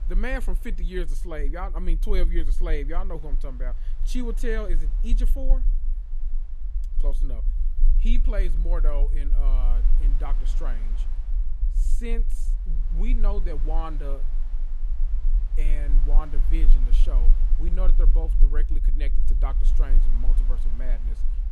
the man from Fifty Years of Slave. Y'all, I mean Twelve Years of Slave. Y'all know who I'm talking about. Chiwetel is it Egyptian? Close enough. He plays Mordo in uh in Doctor Strange. Since we know that Wanda. And WandaVision, the show. We know that they're both directly connected to Doctor Strange and the Multiverse of Madness,